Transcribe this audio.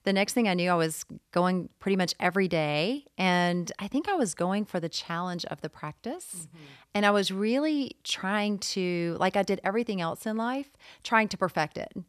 the next thing i knew i was going pretty much every day and i think i was going for the challenge of the practice mm-hmm. and i was really trying to like i did everything else in life trying to perfect it